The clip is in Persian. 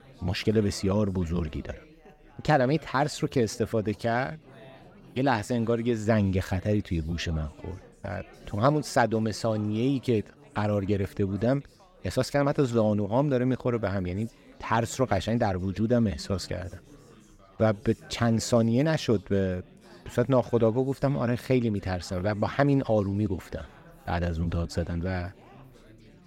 مشکل بسیار بزرگی دارم این کلمه ای ترس رو که استفاده کرد یه لحظه انگار یه زنگ خطری توی گوش من خورد تو همون صد و ای که قرار گرفته بودم احساس کردم حتی زانوهام داره میخوره به هم یعنی ترس رو قشنگ در وجودم احساس کردم و به چند ثانیه نشد به بسیار ناخدابه گفتم آره خیلی میترسم و با همین آرومی گفتم بعد از اون داد زدن و